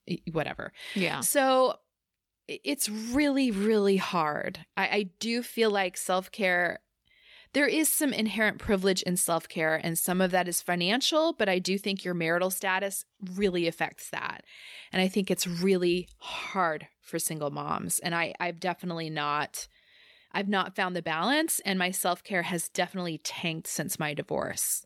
whatever. Yeah. So it's really, really hard. I, I do feel like self-care, there is some inherent privilege in self-care, and some of that is financial, but I do think your marital status really affects that. And I think it's really hard for single moms. And I I've definitely not i've not found the balance and my self-care has definitely tanked since my divorce